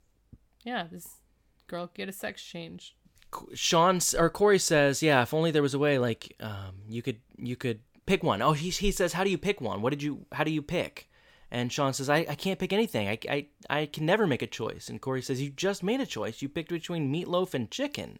"Yeah, this girl get a sex change." Sean or Corey says, "Yeah, if only there was a way, like, um you could you could pick one oh he he says, "How do you pick one? What did you? How do you pick?" And Sean says, I, I can't pick anything. I, I, I can never make a choice. And Corey says, You just made a choice. You picked between meatloaf and chicken